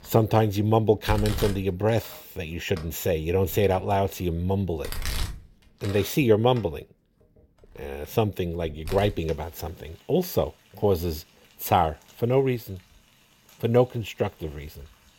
sometimes you mumble comments under your breath that you shouldn't say you don't say it out loud so you mumble it and they see you're mumbling uh, something like you're griping about something also causes tsar for no reason for no constructive reason